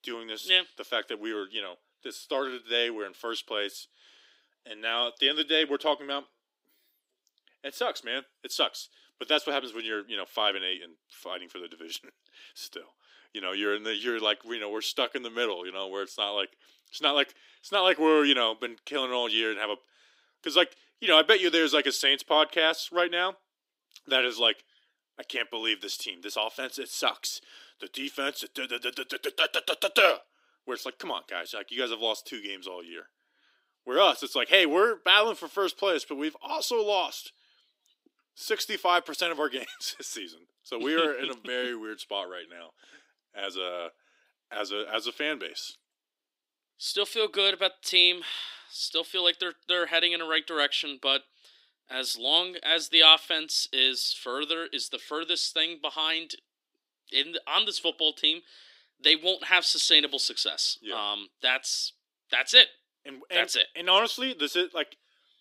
doing this yeah. the fact that we were you know this started the day we're in first place and now at the end of the day we're talking about it sucks man it sucks but that's what happens when you're you know five and eight and fighting for the division still you know you're in the you're like you know we're stuck in the middle you know where it's not like it's not like it's not like we're you know been killing it all year and have a because like you know i bet you there's like a saints podcast right now that is like i can't believe this team this offense it sucks the defense where it's like come on guys like you guys have lost two games all year where us it's like hey we're battling for first place but we've also lost 65% of our games this season so we are in a very weird spot right now as a as a as a fan base still feel good about the team Still feel like they're they're heading in the right direction, but as long as the offense is further is the furthest thing behind, in the, on this football team, they won't have sustainable success. Yeah. Um that's that's it, and, and that's it. And honestly, this is like